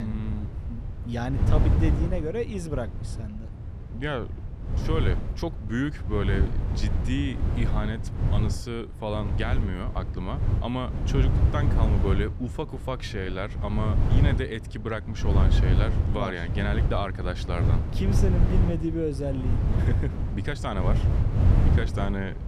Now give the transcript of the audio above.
hmm. yani tabi dediğine göre iz bırakmış sende ya şöyle çok büyük böyle ciddi ihanet anısı falan gelmiyor aklıma ama çocukluktan kalma böyle ufak ufak şeyler ama yine de etki bırakmış olan şeyler var, var. yani genellikle arkadaşlardan kimsenin bilmediği bir özelliğin birkaç tane var. Bir, birkaç tane